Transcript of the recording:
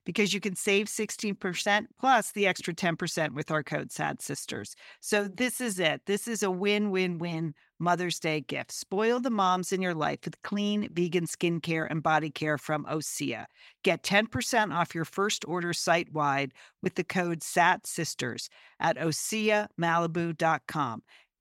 because you can save 16% plus the extra 10% with our code SAD Sisters. So this is it. This is a win win win. Mother's Day gift. Spoil the moms in your life with clean vegan skincare and body care from OSEA. Get 10% off your first order site wide with the code SATSISTERS at OSEAMalibu.com.